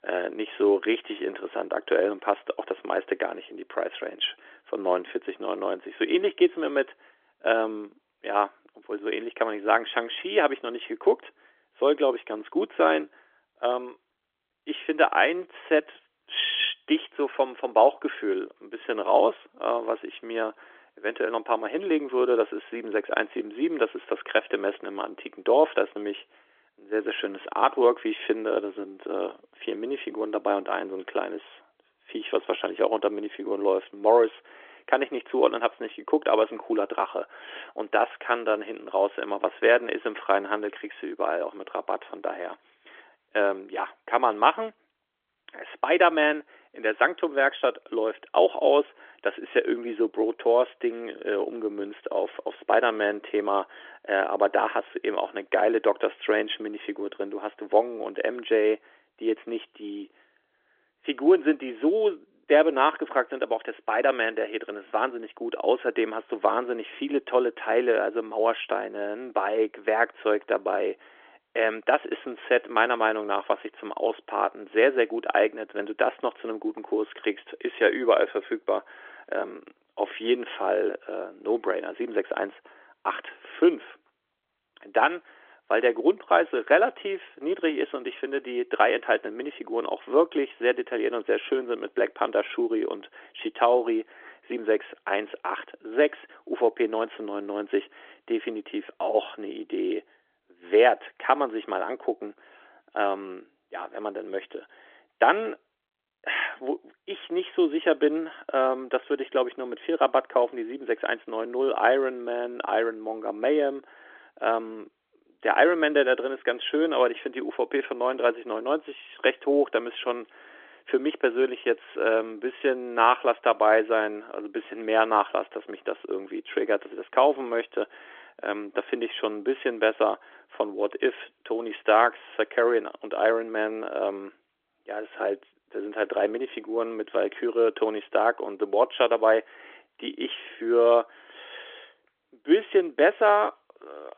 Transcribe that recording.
äh, nicht so richtig interessant aktuell und passt auch das meiste gar nicht in die Price-Range von 49,99. So ähnlich geht es mir mit, ähm, ja, obwohl so ähnlich kann man nicht sagen. Shang-Chi habe ich noch nicht geguckt, soll glaube ich ganz gut sein. Ähm, ich finde ein Set sticht so vom, vom Bauchgefühl ein bisschen raus, äh, was ich mir eventuell noch ein paar Mal hinlegen würde. Das ist 76177, das ist das Kräftemessen im antiken Dorf. Da ist nämlich ein sehr, sehr schönes Artwork, wie ich finde. Da sind äh, vier Minifiguren dabei und ein so ein kleines Viech, was wahrscheinlich auch unter Minifiguren läuft, Morris. Kann ich nicht zuordnen, hab's nicht geguckt, aber ist ein cooler Drache. Und das kann dann hinten raus immer was werden. Ist im freien Handel, kriegst du überall auch mit Rabatt von daher. Ähm, ja, kann man machen. Spider-Man in der Sanktum-Werkstatt läuft auch aus. Das ist ja irgendwie so Thor's ding äh, umgemünzt auf, auf Spider-Man-Thema. Äh, aber da hast du eben auch eine geile Doctor Strange Minifigur drin. Du hast Wong und MJ, die jetzt nicht die Figuren sind, die so derbe nachgefragt sind, aber auch der Spider-Man, der hier drin ist, wahnsinnig gut. Außerdem hast du wahnsinnig viele tolle Teile, also Mauersteine, ein Bike, Werkzeug dabei. Ähm, das ist ein Set, meiner Meinung nach, was sich zum Auspaten sehr, sehr gut eignet. Wenn du das noch zu einem guten Kurs kriegst, ist ja überall verfügbar. Ähm, auf jeden Fall äh, No-Brainer. 76185. Dann weil der Grundpreis relativ niedrig ist und ich finde die drei enthaltenen Minifiguren auch wirklich sehr detailliert und sehr schön sind mit Black Panther, Shuri und Shitauri 76186 UVP 19,99 definitiv auch eine Idee wert kann man sich mal angucken ähm, ja wenn man denn möchte dann wo ich nicht so sicher bin ähm, das würde ich glaube ich nur mit viel Rabatt kaufen die 76190 Iron Man Iron Monger Mayhem ähm, der Iron Man, der da drin ist, ganz schön, aber ich finde die UVP von 39,99 recht hoch. Da müsste schon für mich persönlich jetzt äh, ein bisschen Nachlass dabei sein. Also ein bisschen mehr Nachlass, dass mich das irgendwie triggert, dass ich das kaufen möchte. Ähm, da finde ich schon ein bisschen besser von What If, Tony Starks, Sakarian und Iron Man. Ähm, ja, das ist halt, da sind halt drei Minifiguren mit Valkyrie, Tony Stark und The Watcher dabei, die ich für ein bisschen besser